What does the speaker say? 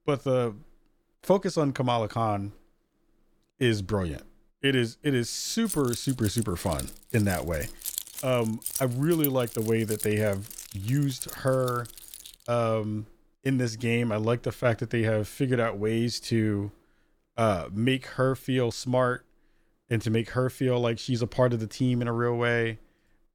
but the focus on Kamala Khan is brilliant. It is it is super super super fun in that way. um I really like the way that they have. Used her um, in this game. I like the fact that they have figured out ways to uh, make her feel smart and to make her feel like she's a part of the team in a real way.